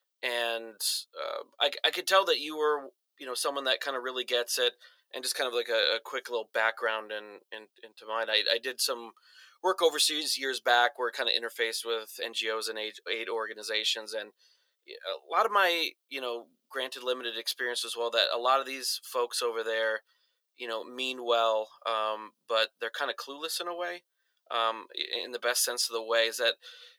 and uh I, I could tell that you were you know someone that kind of really gets it and just kind of like a, a quick little background and in, in, into mine I, I did some work overseas years back where it kind of interfaced with ngos and aid organizations and a lot of my you know granted limited experience as well that a lot of these folks over there you know, mean well, um, but they're kind of clueless in a way. Um, in the best sense of the way is that